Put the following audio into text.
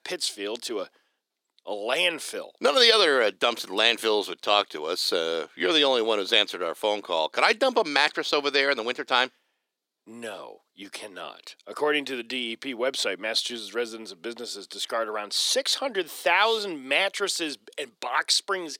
pittsfield to a, a landfill none of the other uh, dumps and landfills would talk to us uh, you're the only one who's answered our phone call can i dump a mattress over there in the wintertime no you cannot according to the dep website massachusetts residents and businesses discard around 600000 mattresses and box springs